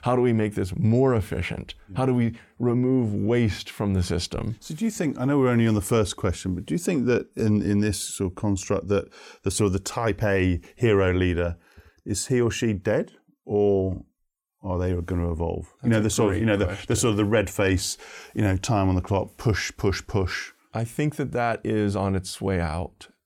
How do we make this more efficient? How do we remove waste from the system? So, do you think? I know we're only on the first question, but do you think that in, in this sort of construct, that the sort of the type A hero leader is he or she dead or are they going to evolve? That's you know, the sort, of, you know the, the sort of the red face, you know, time on the clock, push, push, push. I think that that is on its way out.